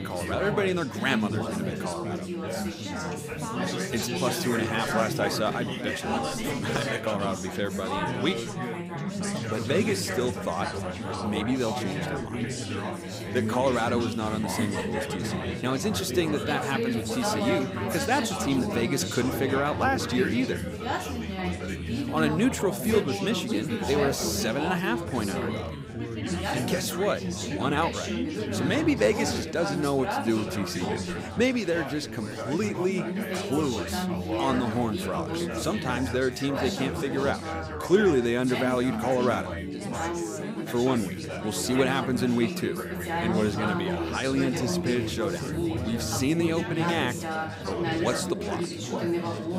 Colorado. Everybody and their grandmother is going to bet Colorado. It's plus two and a half last I saw. I bet you that moves. I bet Colorado will be favored by the end of the week, but Vegas still thought. Maybe they'll change their mind that Colorado was not on the same level as TCU. Now it's interesting that that happens with TCU because that's a team that Vegas couldn't figure out last year either. On a neutral field with Michigan, they were a seven and a half point underdog, and guess what? They won outright. So maybe Vegas just doesn't know what to do with TCU. Maybe they're just completely clueless on the Horn Frogs. Sometimes there are teams they can't figure out. Clearly, they undervalued Colorado. For one week. We'll see what happens in week two and what is going to be a highly anticipated showdown. We've seen the opening act, but what's the plot?